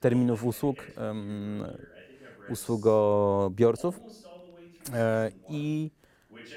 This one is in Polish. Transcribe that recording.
terminów usług, yy, usługobiorców yy, i